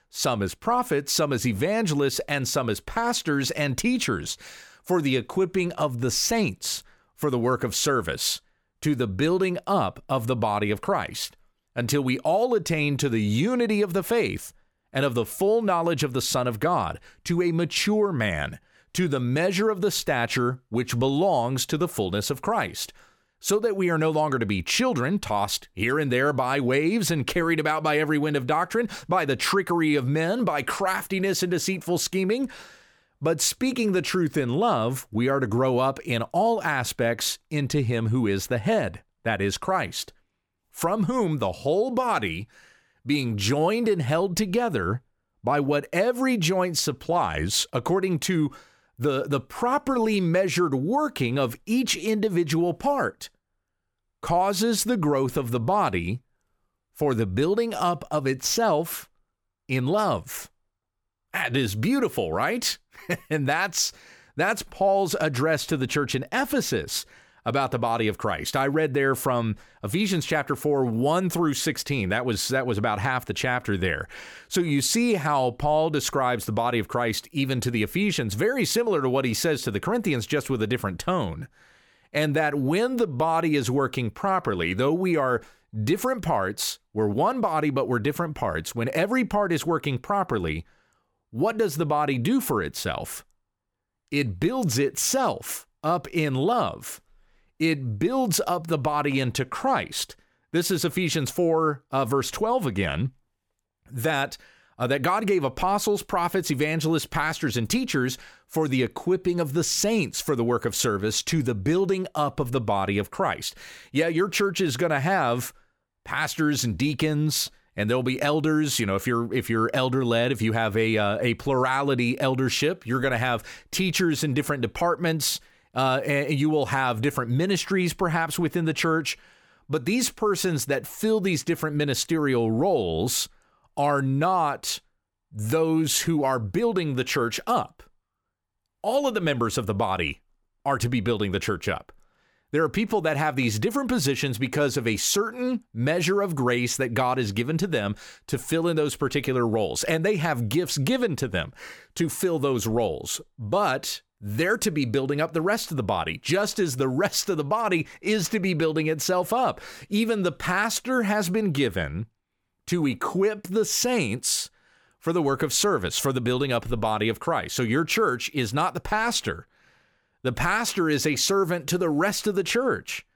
some as prophets, some as evangelists, and some as pastors and teachers. For the equipping of the saints for the work of service, to the building up of the body of Christ, until we all attain to the unity of the faith and of the full knowledge of the Son of God, to a mature man, to the measure of the stature which belongs to the fullness of Christ, so that we are no longer to be children, tossed here and there by waves and carried about by every wind of doctrine, by the trickery of men, by craftiness and deceitful scheming. But speaking the truth in love, we are to grow up in all aspects into Him who is the head, that is Christ, from whom the whole body, being joined and held together by what every joint supplies, according to the, the properly measured working of each individual part, causes the growth of the body for the building up of itself in love. That is beautiful, right? and that's that's Paul's address to the church in Ephesus about the body of Christ. I read there from Ephesians chapter four, one through sixteen. that was that was about half the chapter there. So you see how Paul describes the body of Christ even to the Ephesians, very similar to what he says to the Corinthians just with a different tone. And that when the body is working properly, though we are different parts, we're one body, but we're different parts, when every part is working properly, what does the body do for itself? It builds itself up in love. It builds up the body into Christ. This is Ephesians 4, uh, verse 12 again that, uh, that God gave apostles, prophets, evangelists, pastors, and teachers for the equipping of the saints for the work of service to the building up of the body of Christ. Yeah, your church is going to have pastors and deacons. And there'll be elders. You know, if you're if you're elder led, if you have a uh, a plurality eldership, you're going to have teachers in different departments. Uh, and you will have different ministries, perhaps within the church. But these persons that fill these different ministerial roles are not those who are building the church up. All of the members of the body are to be building the church up. There are people that have these different positions because of a certain measure of grace that God has given to them to fill in those particular roles. And they have gifts given to them to fill those roles. But they're to be building up the rest of the body, just as the rest of the body is to be building itself up. Even the pastor has been given to equip the saints for the work of service, for the building up of the body of Christ. So your church is not the pastor. The pastor is a servant to the rest of the church